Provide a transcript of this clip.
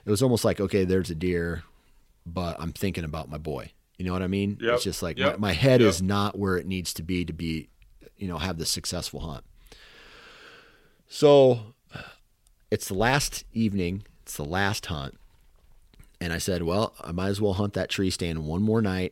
It was almost like, okay, there's a deer, but I'm thinking about my boy. You know what I mean? Yep. It's just like yep. my, my head yep. is not where it needs to be to be you know have the successful hunt. So it's the last evening, it's the last hunt. And I said, well, I might as well hunt that tree stand one more